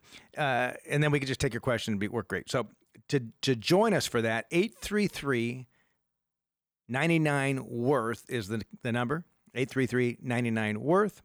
uh, And then we can just take your question and be work great. So to to join us for that, 833-99-WORTH is the, the number. 833-99-WORTH